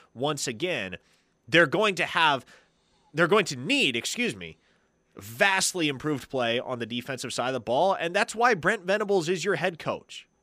once again they're going to have they're going to need excuse me vastly improved play on the defensive side of the ball and that's why Brent Venables is your head coach